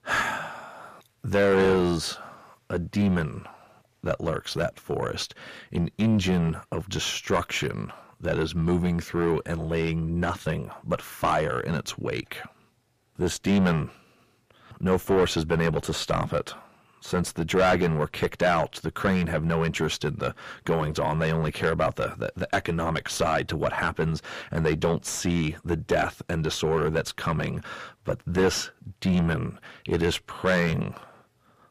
there is a demon that lurks that forest, an engine of destruction that is moving through and laying nothing but fire in its wake. This demon, no force has been able to stop it. Since the dragon were kicked out, the crane have no interest in the goings on. They only care about the, the the economic side to what happens and they don't see the death and disorder that's coming. But this demon, it is preying